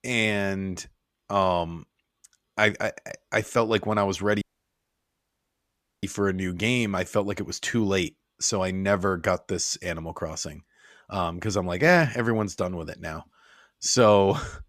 And um, I, I I felt like when I was ready for a new game, I felt like it was too late. So I never got this Animal Crossing because um, I'm like, eh, everyone's done with it now. So uh,